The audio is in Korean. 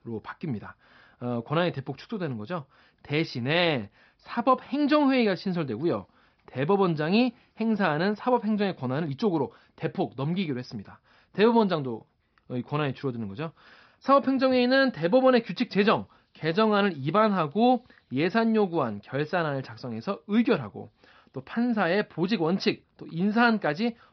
바뀝니다. 권한이 대폭 축소되는 거죠. 대신에 사법행정회의가 신설되고요. 대법원장이 행사하는 사법행정의 권한을 이쪽으로 대폭 넘기기로 했습니다. 대법원장도 권한이 줄어드는 거죠. 사법행정에 있는 대법원의 규칙 제정, 개정안을 입안하고 예산 요구안, 결산안을 작성해서 의결하고 또 판사의 보직 원칙, 또 인사안까지